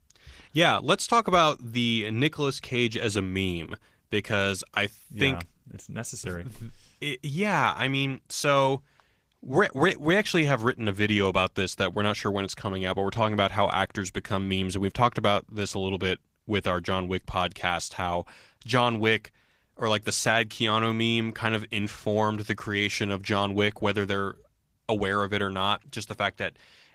yeah, let's talk about the Nicholas Cage as a meme because I think yeah, it's necessary it, yeah, I mean, so we actually have written a video about this that we're not sure when it's coming out but we're talking about how actors become memes and we've talked about this a little bit with our john wick podcast how john wick or like the sad keanu meme kind of informed the creation of john wick whether they're aware of it or not just the fact that